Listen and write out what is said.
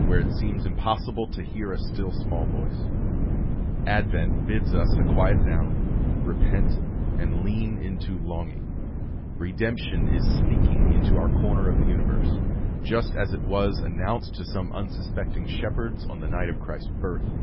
where it seems impossible to hear a still small voice. Advent bids us to quiet down, repent, and lean into longing. Redemption is sneaking into our corner of the universe, just as it was announced to some unsuspecting shepherds on the night of Christ's birth.